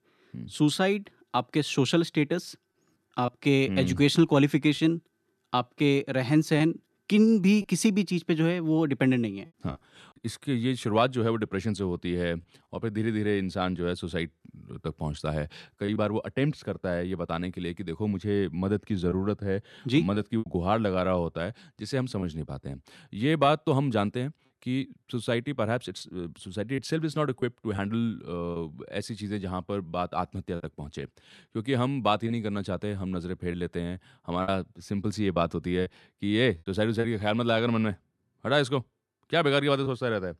Suicide आपके social status आपके educational qualification आपके रहन सहन किन भी किसी भी चीज़ पे जो है वो डिपेंडेंट नहीं है हाँ इसके ये शुरुआत जो है वो डिप्रेशन से होती है और फिर धीरे धीरे इंसान जो है सुसाइड तक पहुंचता है कई बार वो अटेम्प्ट्स करता है ये बताने के लिए कि देखो मुझे मदद की ज़रूरत है जी? मदद की वो गुहार लगा रहा होता है जिसे हम समझ नहीं पाते हैं ये बात तो हम जानते हैं कि society society itself is not equipped to handle ऐसी चीज़ें जहाँ पर बात आत्महत्या तक पहुँचे क्योंकि हम बात ही नहीं करना चाहते हम नजरें फेर लेते हैं हमारा सिंपल सी ये बात होती है कि ये सोसाइटी सोसाइटी के ख़्याल मत लगा कर मन में हटा इसको क्या बेकार की बातें सोचता रहता है